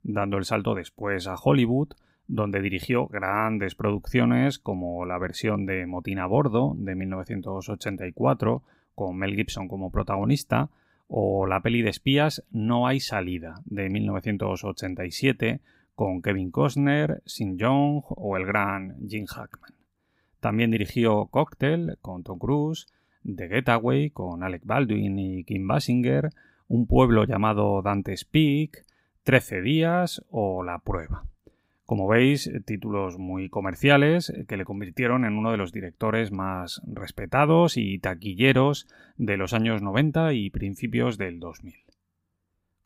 dando el salto después a Hollywood, donde dirigió grandes producciones como la versión de Motín a bordo, de 1984, con Mel Gibson como protagonista, o la peli de espías No hay salida, de 1987, con Kevin Costner, Sin Jong o el gran Jim Hackman. También dirigió Cocktail con Tom Cruise, The Getaway con Alec Baldwin y Kim Basinger, un pueblo llamado Dante's Peak, Trece Días o La Prueba. Como veis, títulos muy comerciales que le convirtieron en uno de los directores más respetados y taquilleros de los años 90 y principios del 2000.